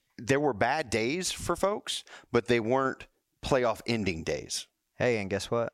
there were bad days for folks, but they weren't playoff-ending days. Hey, and guess what?